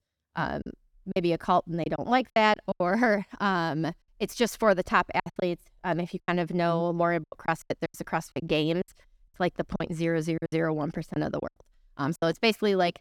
um, maybe a cult and they don't like that or um, it's just for the top athletes. Um, if you kind of know more about CrossFit, there's the CrossFit games like the 0.0001% of the world. Um, so it's basically like